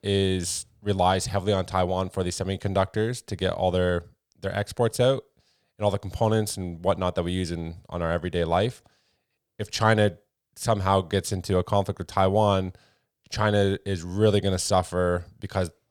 is relies heavily on Taiwan for these semiconductors to get all their their exports out and all the components and whatnot that we use in on our everyday life. If China somehow gets into a conflict with Taiwan, China is really going to suffer because